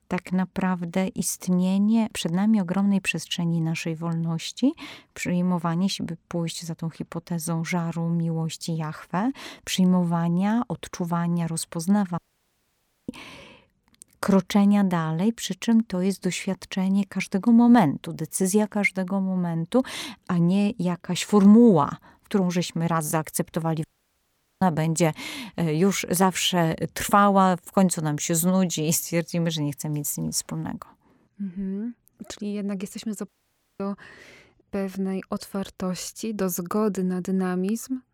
tak naprawdę istnienie, przed nami ogromnej przestrzeni naszej wolności, przyjmowanie się, by pójść za tą hipotezą żaru, miłości, jachwę, przyjmowania, odczuwania, rozpoznawania kroczenia dalej. Przy czym to jest doświadczenie każdego momentu, decyzja każdego momentu, a nie jakaś formuła. Którą żeśmy raz zaakceptowali, ona będzie już zawsze trwała, w końcu nam się znudzi i stwierdzimy, że nie chcemy mieć nic z wspólnego. Mhm. Czyli jednak jesteśmy zaproszeni do. Pewnej otwartości, do zgody na dynamizm,